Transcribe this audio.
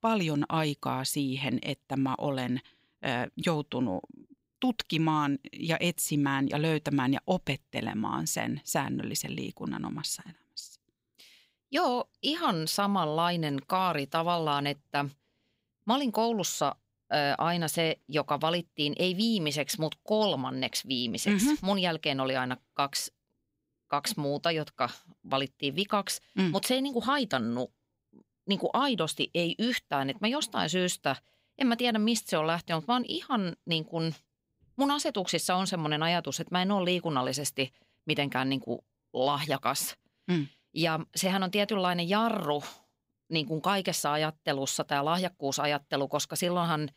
paljon aikaa siihen, että mä olen joutunut tutkimaan ja etsimään ja löytämään ja opettelemaan sen säännöllisen liikunnan omassa elämässä. Joo, ihan samanlainen kaari tavallaan, että... Mä olin koulussa ää, aina se, joka valittiin ei viimeiseksi, mutta kolmanneksi viimeiseksi. Mm-hmm. Mun jälkeen oli aina kaksi, kaksi muuta, jotka valittiin vikaksi. Mm. Mutta se ei niin haitannut niin aidosti, ei yhtään. Että mä jostain syystä, en mä tiedä mistä se on lähtenyt, mutta on ihan niin kuin, Mun asetuksissa on sellainen ajatus, että mä en ole liikunnallisesti mitenkään niin kuin lahjakas. Mm. Ja sehän on tietynlainen jarru niin kuin kaikessa ajattelussa tämä lahjakkuusajattelu, koska silloinhan